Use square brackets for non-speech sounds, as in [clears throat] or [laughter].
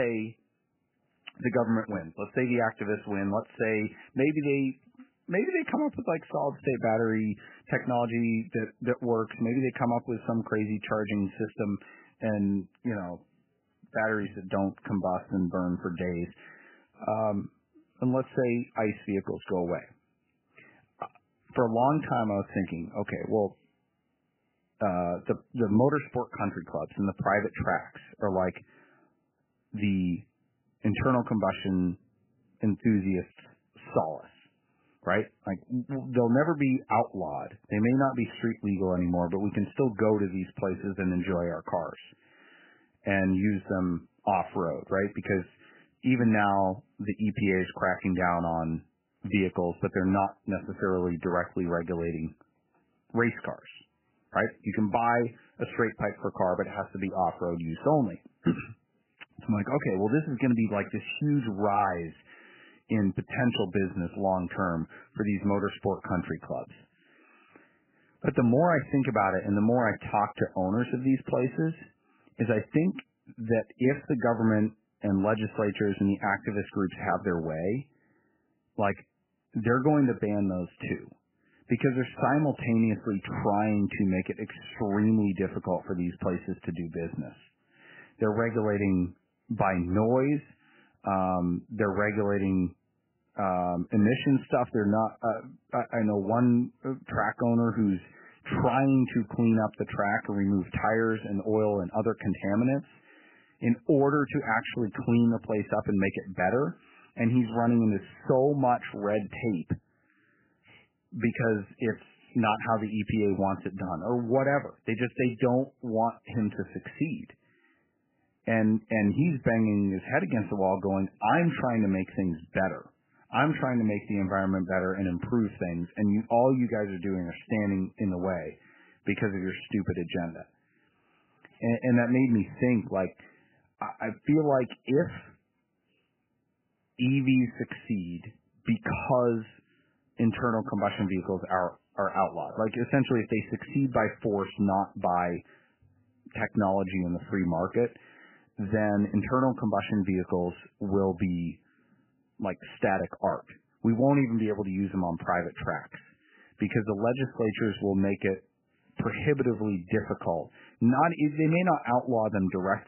the government wins let's say the activists win let's say maybe they maybe they come up with like solid state battery technology that that works maybe they come up with some crazy charging system and you know batteries that don't combust and burn for days um, and let's say ice vehicles go away uh, for a long time i was thinking okay well uh, the the motorsport country clubs and the private tracks are like the internal combustion enthusiasts solace right like they'll never be outlawed they may not be street legal anymore but we can still go to these places and enjoy our cars and use them off-road right because even now the epa is cracking down on vehicles but they're not necessarily directly regulating race cars right you can buy a straight pipe for car but it has to be off-road use only [clears throat] So I'm like, okay, well, this is going to be like this huge rise in potential business long term for these motorsport country clubs. But the more I think about it and the more I talk to owners of these places, is I think that if the government and legislatures and the activist groups have their way, like they're going to ban those too because they're simultaneously trying to make it extremely difficult for these places to do business. They're regulating. By noise, um, they're regulating um, emission stuff. They're not uh, I know one track owner who's trying to clean up the track or remove tires and oil and other contaminants in order to actually clean the place up and make it better, And he's running into so much red tape because it's not how the EPA wants it done, or whatever. They just they don't want him to succeed. And, and he's banging his head against the wall going, "I'm trying to make things better. I'm trying to make the environment better and improve things. And you all you guys are doing are standing in the way because of your stupid agenda. And, and that made me think like, I feel like if EVs succeed because internal combustion vehicles are, are outlawed. Like essentially, if they succeed by force, not by technology in the free market, then internal combustion vehicles will be like static art. We won't even be able to use them on private tracks because the legislatures will make it prohibitively difficult. Not they may not outlaw them